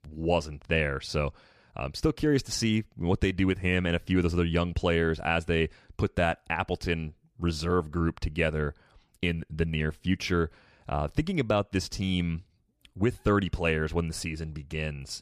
wasn't there. So I'm still curious to see what they do with him and a few of those other young players as they put that Appleton reserve group together in the near future. Uh, thinking about this team with 30 players when the season begins,